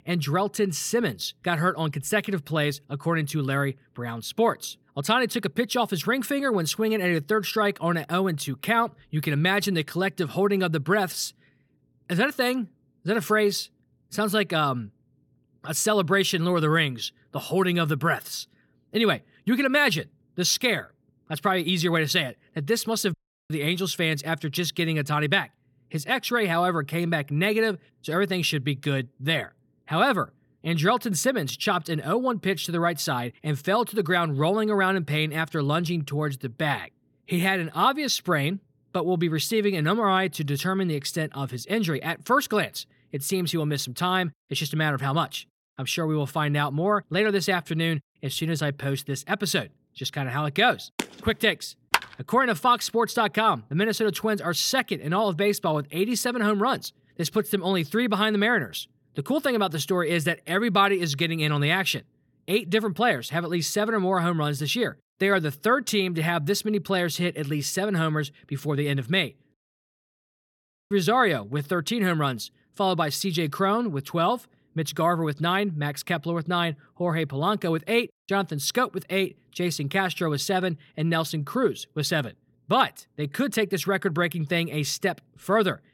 Andrelton Simmons got hurt on consecutive plays, according to Larry Brown Sports. Altani took a pitch off his ring finger when swinging at a third strike on an 0 and 2 count. You can imagine the collective holding of the breaths. Is that a thing? Is that a phrase? It sounds like um. A celebration, Lord of the Rings, the holding of the breaths. Anyway, you can imagine the scare, that's probably an easier way to say it, that this must have the Angels fans after just getting a Atani back. His x ray, however, came back negative, so everything should be good there. However, Andrelton Simmons chopped an 0 1 pitch to the right side and fell to the ground, rolling around in pain after lunging towards the bag. He had an obvious sprain, but will be receiving an MRI to determine the extent of his injury. At first glance, it seems he will miss some time. It's just a matter of how much. I'm sure we will find out more later this afternoon as soon as I post this episode. Just kind of how it goes. Quick takes. According to FoxSports.com, the Minnesota Twins are second in all of baseball with 87 home runs. This puts them only three behind the Mariners. The cool thing about the story is that everybody is getting in on the action. Eight different players have at least seven or more home runs this year. They are the third team to have this many players hit at least seven homers before the end of May. Eddie Rosario with 13 home runs, followed by CJ Crone with 12. Mitch Garver with nine, Max Kepler with nine, Jorge Polanco with eight, Jonathan Scope with eight, Jason Castro with seven, and Nelson Cruz with seven. But they could take this record breaking thing a step further.